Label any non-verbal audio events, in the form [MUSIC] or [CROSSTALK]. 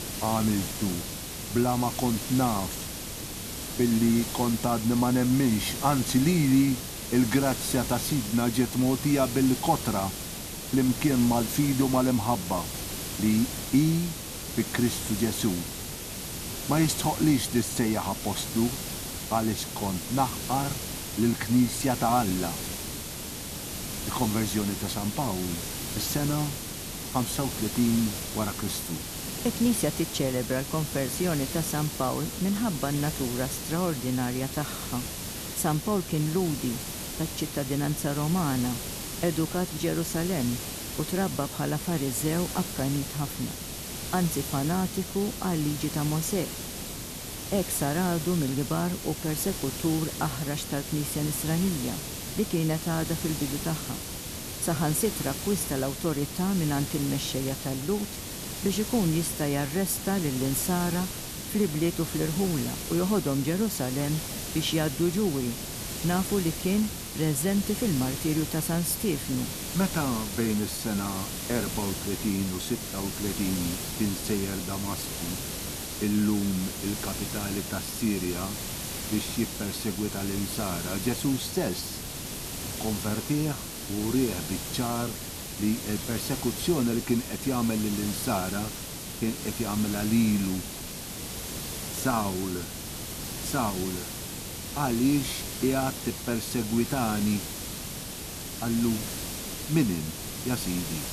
għamiltu bla ma kont naf billi kont għadni ma nemminx, il-grazzja ta' sidna ġet motija bil-kotra fl-imkien mal-fidu mal-imħabba li i fi Kristu ġesu. Ma jistħoqlix dis-sejjaħ apostlu, għalix kont naħqar l-Knisja ta' Alla. Il-konverżjoni ta' San Pawl, fis-sena 35 wara [GĦALISBO] Kristu. Il-Knisja tiċċelebra l-konverżjoni ta' San Pawl minħabba natura straordinarja tagħha. San Pawl kien ludi, ta' ċittadinanza romana, edukat f'Ġerusalem, u trabba bħala farizew akkanit ħafna anzi fanatiku għal liġi ta' Mosè. Ek saradu mill gibar u persekutur aħrax tal-Knisja Nisranija li kienet għada fil-bidu tagħha. Saħan sitra kwista l-autorita min antil il tal-lut biex ikun jista jarresta lill insara fl-iblit fl u fl-irħula u joħodom Ġerusalem biex jaddu ġuri nafu li kien prezenti fil-martirju ta' San Stefnu. Meta bejn is-sena 34 u 36 kien sejjer Damasku, illum il-kapitali ta' Sirja, biex jippersegwita l-insara, Ġesu stess, li il konvertieħ u rieħ biċċar li kin l persekuzzjoni li kien jagħmel l-insara kien jagħmel lilu. Sawl, Sawl, għalix i tippersegwitani t persegwitani Min int jasidi,